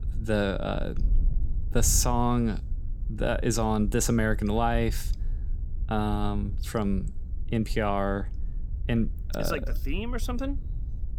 the, the, uh, the song that is on this american life um, from npr and uh, it's like the theme or something